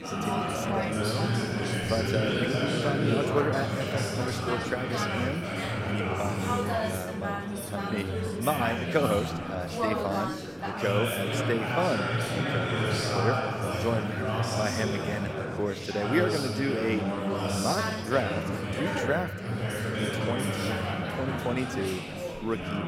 continue to see that grow. But uh, you can find me on Twitter at ff underscore travis m, and you can find me, uh, my, not me, my co-host uh, Stefan Laco at Stefan Laco on Twitter. Joined by him again, of course, today we are going to do a mock draft redrafting the 20, 2022 rookie